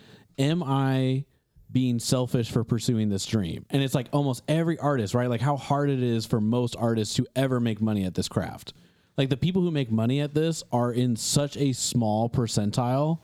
am I. Being selfish for pursuing this dream. And it's like almost every artist, right? Like how hard it is for most artists to ever make money at this craft. Like the people who make money at this are in such a small percentile.